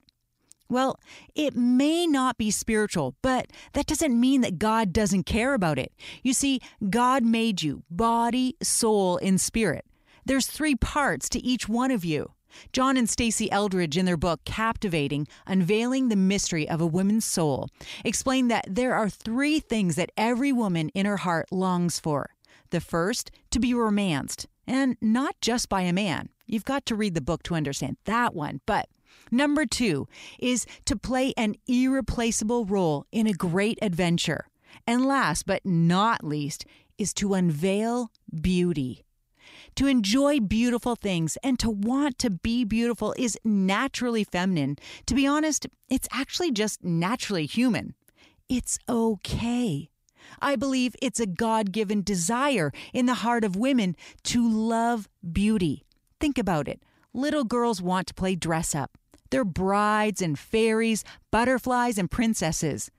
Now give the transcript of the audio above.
Well, it may not be spiritual, but that doesn't mean that God doesn't care about it. You see, God made you body, soul, and spirit. There's three parts to each one of you. John and Stacy Eldridge in their book Captivating, Unveiling the Mystery of a Woman's Soul, explained that there are three things that every woman in her heart longs for. The first, to be romanced, and not just by a man. You've got to read the book to understand that one. But number two is to play an irreplaceable role in a great adventure. And last but not least is to unveil beauty. To enjoy beautiful things and to want to be beautiful is naturally feminine. To be honest, it's actually just naturally human. It's okay. I believe it's a God given desire in the heart of women to love beauty. Think about it. Little girls want to play dress up. They're brides and fairies, butterflies, and princesses.